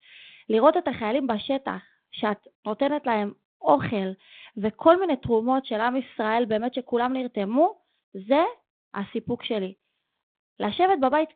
לראות את החיילים בשטח, שאת נותנת להם אוכל וכל מיני תרומות של עם ישראל באמת שכולם נרתמו זה הסיפוק שלי לשבת בבית